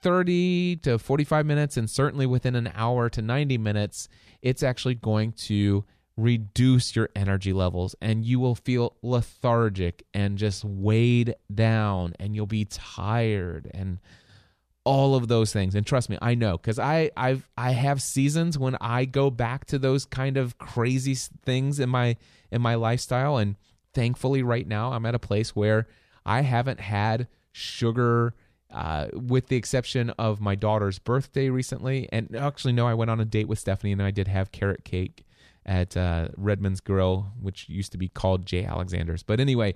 30 to 45 minutes, and certainly within an hour to 90 minutes, it's actually going to reduce your energy levels, and you will feel lethargic and just weighed down, and you'll be tired and all of those things. And trust me, I know because I, I have seasons when I go back to those kind of crazy things in my in my lifestyle, and thankfully, right now, I'm at a place where I haven't had sugar. Uh, with the exception of my daughter's birthday recently, and actually no, I went on a date with Stephanie, and I did have carrot cake at uh, Redmond's Grill, which used to be called J Alexander's. But anyway,